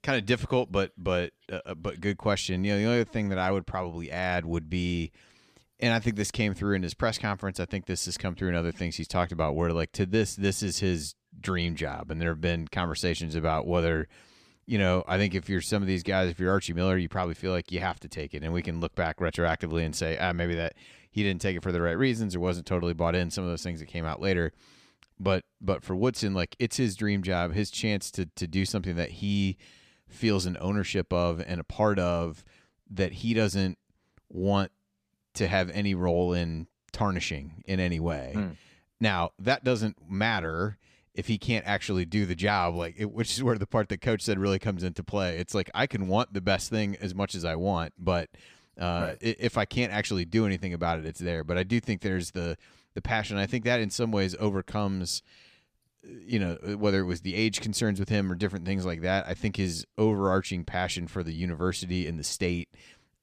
kind of difficult but but uh, but good question. You know, the only other thing that I would probably add would be and I think this came through in his press conference, I think this has come through in other things he's talked about where like to this this is his dream job and there've been conversations about whether you know, I think if you're some of these guys, if you're Archie Miller, you probably feel like you have to take it and we can look back retroactively and say, "Ah, maybe that he didn't take it for the right reasons, or wasn't totally bought in. Some of those things that came out later, but but for Woodson, like it's his dream job, his chance to, to do something that he feels an ownership of and a part of that he doesn't want to have any role in tarnishing in any way. Mm. Now that doesn't matter if he can't actually do the job. Like, it, which is where the part that coach said really comes into play. It's like I can want the best thing as much as I want, but uh right. if I can't actually do anything about it, it's there, but I do think there's the the passion. I think that in some ways overcomes you know, whether it was the age concerns with him or different things like that. I think his overarching passion for the university and the state